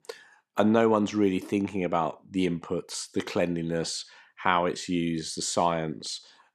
And no one's really thinking about the inputs, the cleanliness, how it's used, the science,